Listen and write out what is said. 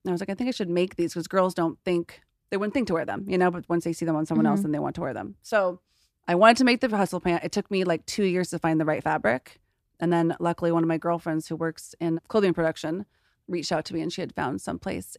And I was like, "I think I should make these cuz girls don't think they wouldn't think to wear them, you know, but once they see them on someone mm-hmm. else and they want to wear them." So I wanted to make the hustle pant. It took me like 2 years to find the right fabric. And then luckily one of my girlfriends who works in clothing production reached out to me and she had found someplace